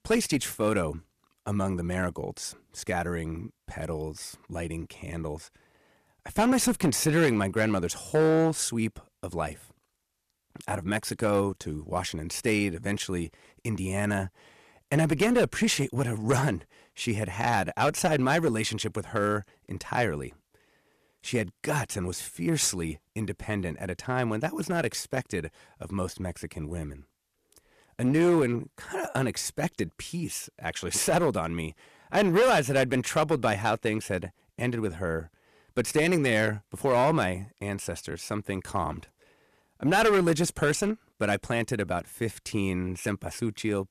placed each photo among the marigolds scattering petals lighting candles. I found myself considering my grandmother's whole sweep of life, out of Mexico to Washington State, eventually Indiana, and I began to appreciate what a run she had had outside my relationship with her entirely. She had guts and was fiercely independent at a time when that was not expected of most Mexican women. A new and kind of unexpected peace actually settled on me. I didn't realize that I'd been troubled by how things had ended with her but standing there before all my ancestors something calmed i'm not a religious person but i planted about 15 sempasuchio